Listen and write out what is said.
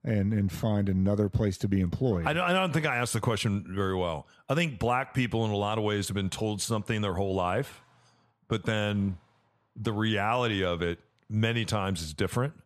and and find another place to be employed. I don't think I asked the question very well. I think black people, in a lot of ways, have been told something their whole life, but then the reality of it many times is different